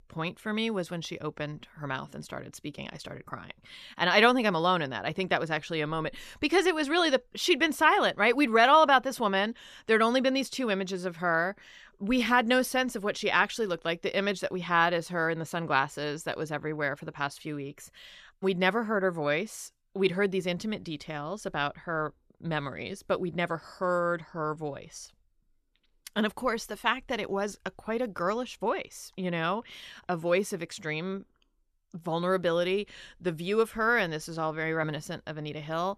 point for me was when she opened her mouth and started speaking. I started crying and I don't think I'm alone in that. I think that was actually a moment because it was really the, she'd been silent, right? We'd read all about this woman. There'd only been these two images of her we had no sense of what she actually looked like the image that we had is her in the sunglasses that was everywhere for the past few weeks we'd never heard her voice we'd heard these intimate details about her memories but we'd never heard her voice and of course the fact that it was a quite a girlish voice you know a voice of extreme vulnerability the view of her and this is all very reminiscent of anita hill